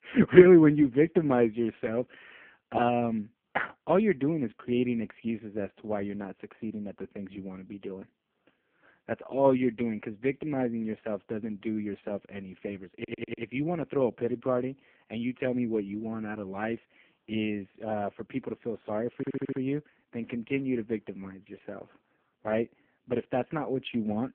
I... really when you victimize yourself, um, all you're doing is creating excuses as to why you're not succeeding at the things you want to be doing. that's all you're doing because victimizing yourself doesn't do yourself any favors. if you want to throw a pity party and you tell me what you want out of life is uh, for people to feel sorry for you, then continue to victimize yourself. right. but if that's not what you want,